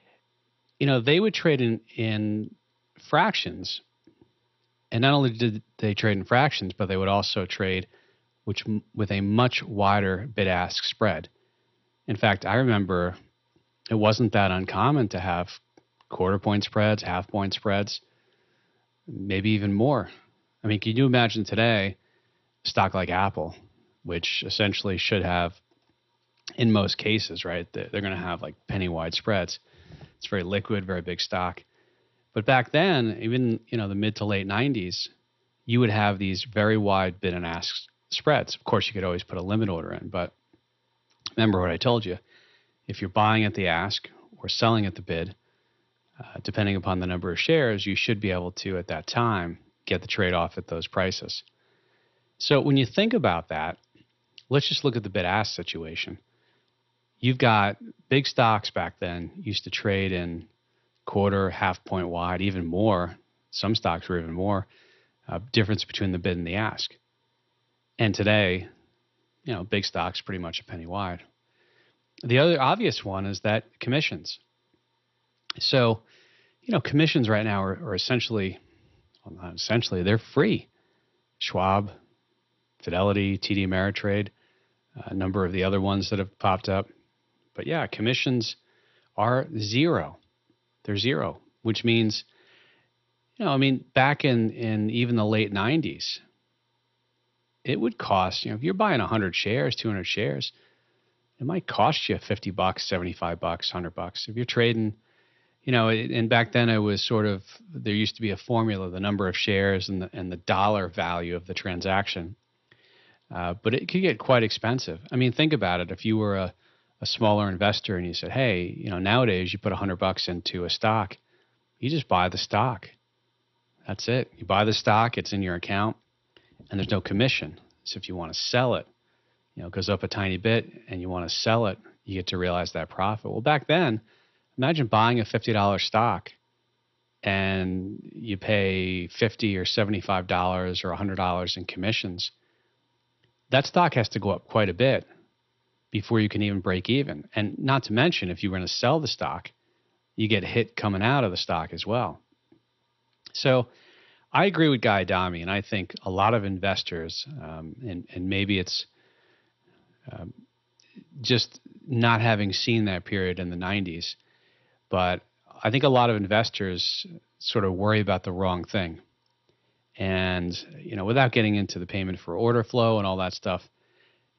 you know, they would trade in in fractions. And not only did they trade in fractions, but they would also trade, which with a much wider bid ask spread. In fact, I remember it wasn't that uncommon to have quarter point spreads, half point spreads, maybe even more. I mean, can you imagine today stock like Apple, which essentially should have, in most cases, right, they're going to have like penny wide spreads. It's very liquid, very big stock. But back then, even you know the mid to late 90s, you would have these very wide bid and ask spreads. Of course you could always put a limit order in, but remember what I told you, if you're buying at the ask or selling at the bid, uh, depending upon the number of shares you should be able to at that time get the trade off at those prices. So when you think about that, let's just look at the bid ask situation. You've got big stocks back then used to trade in Quarter, half point wide, even more. Some stocks were even more uh, difference between the bid and the ask. And today, you know, big stocks pretty much a penny wide. The other obvious one is that commissions. So, you know, commissions right now are, are essentially, well, not essentially they're free. Schwab, Fidelity, TD Ameritrade, a number of the other ones that have popped up. But yeah, commissions are zero. They're zero, which means, you know, I mean, back in in even the late 90s, it would cost, you know, if you're buying 100 shares, 200 shares, it might cost you 50 bucks, 75 bucks, 100 bucks. If you're trading, you know, it, and back then it was sort of, there used to be a formula, the number of shares and the, and the dollar value of the transaction. Uh, but it could get quite expensive. I mean, think about it. If you were a, a smaller investor and you said, Hey, you know, nowadays you put a hundred bucks into a stock, you just buy the stock. That's it. You buy the stock, it's in your account, and there's no commission. So if you want to sell it, you know, it goes up a tiny bit and you want to sell it, you get to realize that profit. Well, back then, imagine buying a fifty dollar stock and you pay fifty or seventy-five dollars or hundred dollars in commissions. That stock has to go up quite a bit. Before you can even break even, and not to mention, if you were going to sell the stock, you get hit coming out of the stock as well. So, I agree with Guy Dami, and I think a lot of investors, um, and, and maybe it's um, just not having seen that period in the '90s, but I think a lot of investors sort of worry about the wrong thing, and you know, without getting into the payment for order flow and all that stuff.